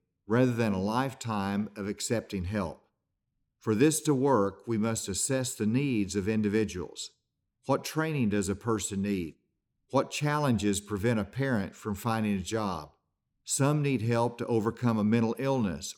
rather than a lifetime of accepting help. For this to work, we must assess the needs of individuals. What training does a person need? What challenges prevent a parent from finding a job? some need help to overcome a mental illness